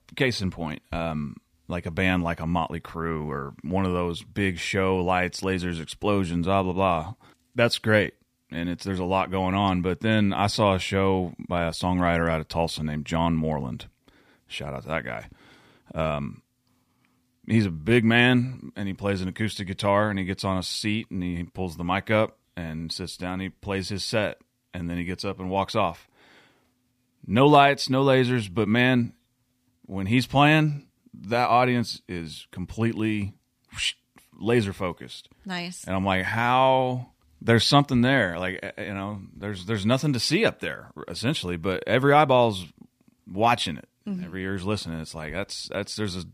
case in point, um, like a band, like a Motley crew or one of those big show lights, lasers, explosions, blah, blah, blah. That's great. And it's, there's a lot going on, but then I saw a show by a songwriter out of Tulsa named John Moreland. Shout out to that guy. Um, he's a big man and he plays an acoustic guitar and he gets on a seat and he pulls the mic up and sits down and he plays his set and then he gets up and walks off no lights no lasers but man when he's playing that audience is completely laser focused nice and I'm like how there's something there like you know there's there's nothing to see up there essentially but every eyeball's watching it mm-hmm. every ear's listening it's like that's that's there's a